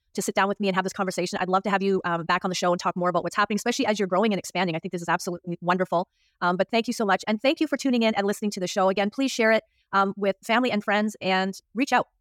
to sit down with me and have this conversation. I'd love to have you um, back on the show and talk more about what's happening, especially as you're growing and expanding. I think this is absolutely wonderful. Um, but thank you so much. and thank you for tuning in and listening to the show. Again, please share it um, with family and friends and reach out